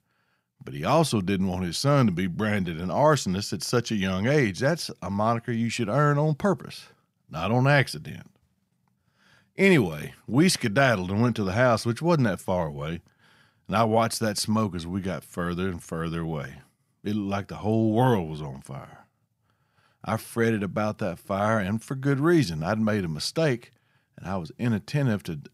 But he also didn't want his son to be branded an arsonist at such a young age. That's a moniker you should earn on purpose, not on accident. Anyway, we skedaddled and went to the house, which wasn't that far away. And I watched that smoke as we got further and further away. It looked like the whole world was on fire. I fretted about that fire and for good reason, I'd made a mistake, and I was inattentive to